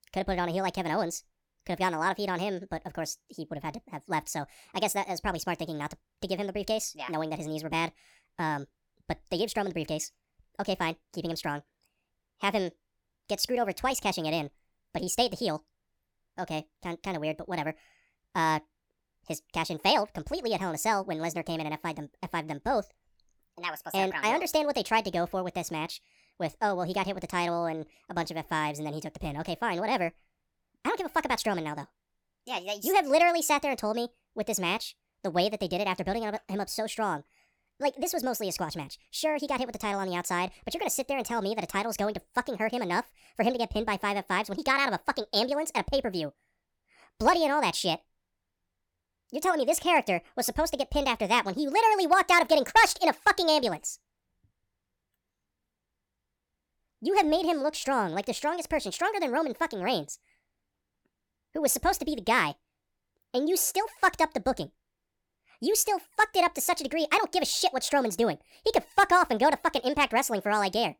Could have put it on a heel like Kevin Owens. Could have gotten a lot of heat on him, but of course he would have had to have left. So I guess that is probably smart thinking not to, to give him the briefcase, yeah. knowing that his knees were bad. Um, but they gave Strowman the briefcase. Okay, fine. Keeping him strong. Have him. Get screwed over twice cashing it in, but he stayed the heel. Okay, kind, kind of weird, but whatever. Uh, His cash in failed completely at Hell in a Cell when Lesnar came in and F5'd them, F5'd them both. And that was supposed and to have I role. understand what they tried to go for with this match with, oh, well, he got hit with the title and a bunch of F5s and then he took the pin. Okay, fine, whatever. I don't give a fuck about Strowman now, though. Yeah, just- you have literally sat there and told me with this match the way that they did it after building him up so strong like this was mostly a squash match sure he got hit with the title on the outside but you're gonna sit there and tell me that a title's going to fucking hurt him enough for him to get pinned by 5f5s when he got out of a fucking ambulance at a pay per view bloody and all that shit you're telling me this character was supposed to get pinned after that when he literally walked out of getting crushed in a fucking ambulance. You have made him look strong, like the strongest person, stronger than Roman fucking Reigns, who was supposed to be the guy, and you still fucked up the booking. You still fucked it up to such a degree, I don't give a shit what Stroman's doing he could fuck off and go to fucking impact wrestling for all i care